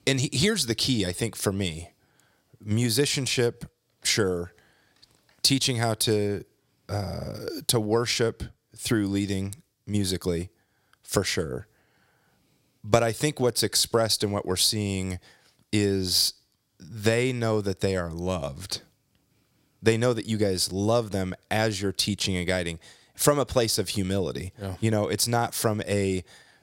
and here's the key i think for me musicianship sure teaching how to uh, to worship through leading musically for sure but i think what's expressed in what we're seeing is they know that they are loved they know that you guys love them as you're teaching and guiding from a place of humility yeah. you know it's not from a